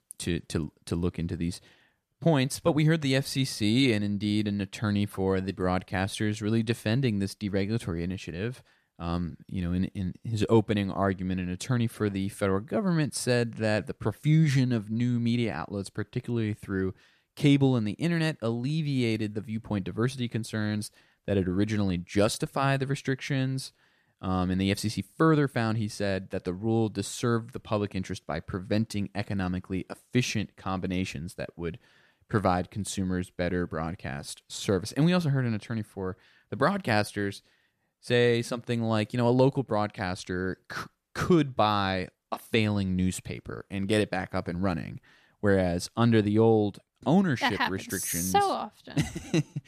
to, to, to look into these points but we heard the fcc and indeed an attorney for the broadcasters really defending this deregulatory initiative um, you know in, in his opening argument an attorney for the federal government said that the profusion of new media outlets particularly through cable and the internet alleviated the viewpoint diversity concerns that had originally justified the restrictions um, and the FCC further found, he said, that the rule deserved the public interest by preventing economically efficient combinations that would provide consumers better broadcast service. And we also heard an attorney for the broadcasters say something like, you know, a local broadcaster c- could buy a failing newspaper and get it back up and running, whereas under the old ownership restrictions so often